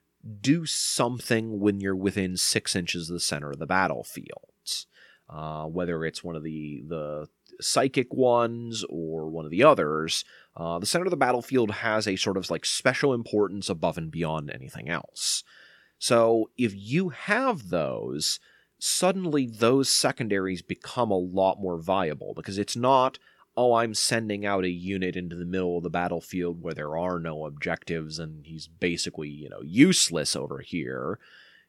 do something when you're within six inches of the center of the battlefield. Uh, whether it's one of the the psychic ones or one of the others, uh, the center of the battlefield has a sort of like special importance above and beyond anything else. So, if you have those, suddenly those secondaries become a lot more viable because it's not, oh, I'm sending out a unit into the middle of the battlefield where there are no objectives and he's basically, you know, useless over here.